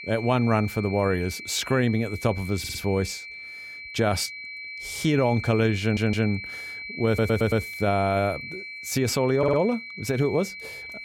that one run for the Warriors, screaming at the top of his voice, just head-on collision with uh, Cia Soliola. Is that who it was?